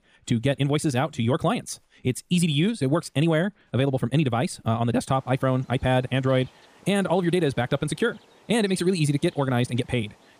to get invoices out to your clients. It's easy to use, it works anywhere, available from any device uh, on the desktop, iPhone, iPad, Android, and all of your data is backed up and secure. And it makes it really easy to get organized and get paid.